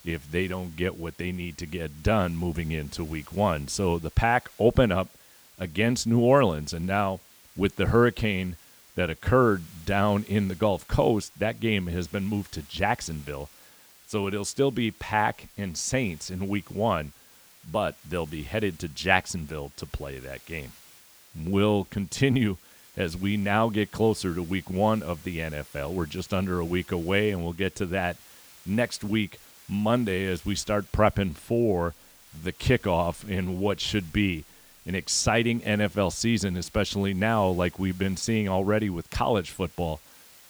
If they don't get what they need to get done moving into week one. So the Pack open up against New Orleans. And now, with the hurricane that occurred down in the Gulf Coast, that game has been moved to Jacksonville. So it'll still be Pack and Saints in week one, but they'll be headed to Jacksonville to play that game. We'll continue as we now get closer to week one of the NFL. We're just under a week away, and we'll get to that next week. Monday as we start prepping for the kickoff in what should be an exciting NFL season especially now like we've been seeing already with college football